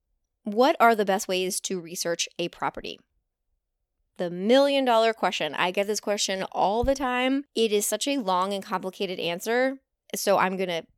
What are the best ways to research a property? The million dollar question. I get this question all the time. It is such a long and complicated answer. So I'm going to